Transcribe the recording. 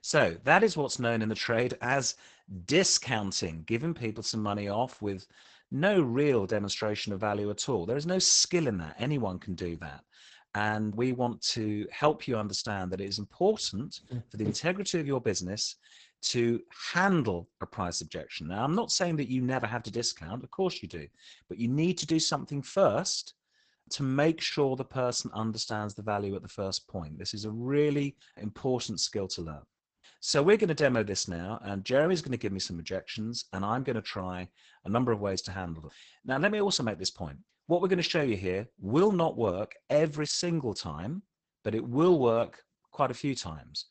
So, that is what's known in the trade as discounting, giving people some money off with no real demonstration of value at all. There is no skill in that. Anyone can do that. And we want to help you understand that it is important for the integrity of your business to handle a price objection. Now, I'm not saying that you never have to discount. Of course you do. But you need to do something first to make sure the person understands the value at the first point this is a really important skill to learn so we're going to demo this now and jeremy's going to give me some objections and i'm going to try a number of ways to handle them now let me also make this point what we're going to show you here will not work every single time but it will work Quite a few times.